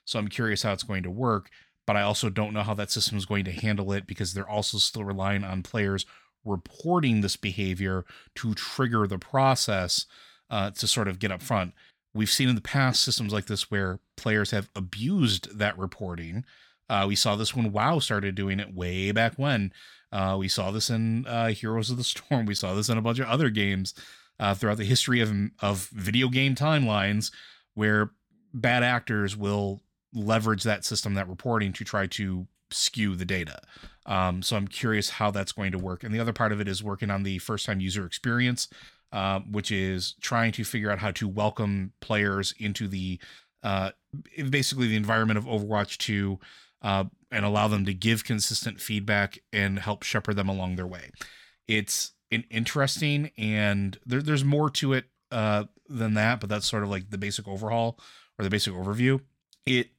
so I'm curious how it's going to work, but I also don't know how that system is going to handle it because they're also still relying on players reporting this behavior to trigger the process uh, to sort of get up front. We've seen in the past systems like this where players have abused that reporting. Uh, we saw this when WoW started doing it way back when. Uh, we saw this in uh, Heroes of the Storm. We saw this in a bunch of other games uh, throughout the history of of video game timelines, where bad actors will leverage that system, that reporting, to try to skew the data. Um, so I'm curious how that's going to work. And the other part of it is working on the first time user experience. Uh, which is trying to figure out how to welcome players into the uh, basically the environment of Overwatch to uh, and allow them to give consistent feedback and help shepherd them along their way. It's an interesting and there, there's more to it uh, than that, but that's sort of like the basic overhaul or the basic overview. It